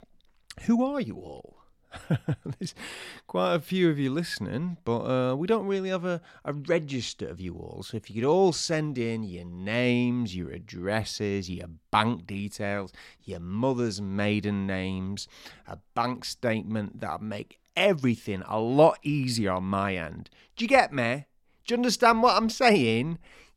Who are you all? There's quite a few of you listening, but uh, we don't really have a, a register of you all. So if you could all send in your names, your addresses, your bank details, your mother's maiden names, a bank statement, that'd make everything a lot easier on my end. Do you get me? Do you understand what I'm saying?